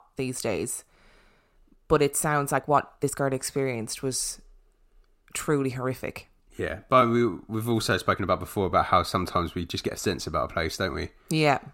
these days. But it sounds like what this girl experienced was truly horrific. Yeah, but we we've also spoken about before about how sometimes we just get a sense about a place, don't we? Yeah.